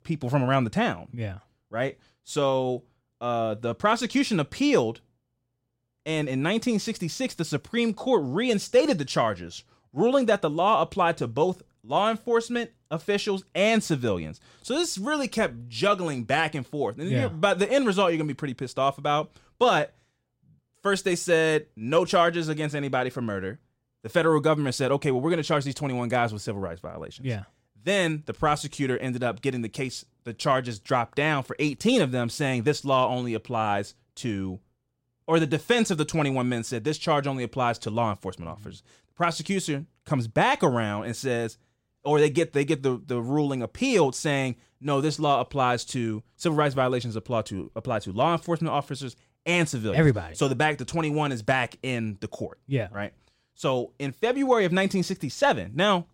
people from around the town. Yeah. Right. So uh, the prosecution appealed. And in 1966, the Supreme Court reinstated the charges, ruling that the law applied to both law enforcement officials and civilians. So this really kept juggling back and forth. And yeah. you're, by the end result, you're going to be pretty pissed off about. But first, they said no charges against anybody for murder the federal government said okay well we're going to charge these 21 guys with civil rights violations yeah then the prosecutor ended up getting the case the charges dropped down for 18 of them saying this law only applies to or the defense of the 21 men said this charge only applies to law enforcement officers the prosecutor comes back around and says or they get they get the, the ruling appealed saying no this law applies to civil rights violations apply to apply to law enforcement officers and civilians everybody so the back the 21 is back in the court yeah right so, in February of 1967, now